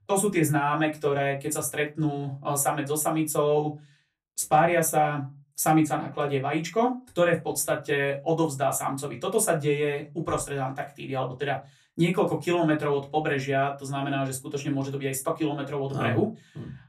To sú tie známe, ktoré keď sa stretnú samec so samicou, spária sa... Samica nakladie vajíčko, ktoré v podstate odovzdá samcovi. Toto sa deje uprostred Antarktídy, alebo teda niekoľko kilometrov od pobrežia, to znamená, že skutočne môže to byť aj 100 kilometrov od brehu. A, hm.